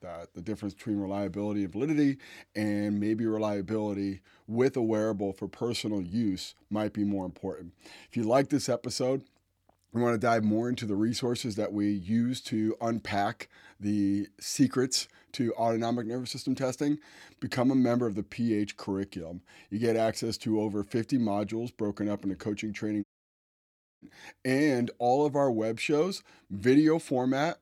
that the difference between reliability and validity, and maybe reliability with a wearable for personal use might be more important. If you like this episode, we want to dive more into the resources that we use to unpack the secrets to autonomic nervous system testing become a member of the ph curriculum you get access to over 50 modules broken up into coaching training movement and all of our web shows video format